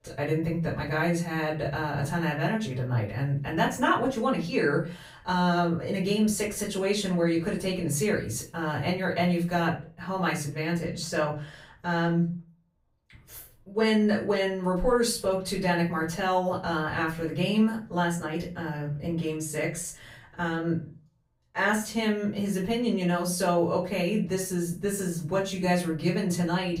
I didn't think that my guys had uh, a ton of energy tonight." And and that's not what you want to hear uh, in a Game Six situation where you could have taken the series, uh, and you're and you've got home ice advantage. So. Um, when when reporters spoke to Danik Martel uh, after the game last night uh, in Game Six, um, asked him his opinion. You know, so okay, this is this is what you guys were given tonight.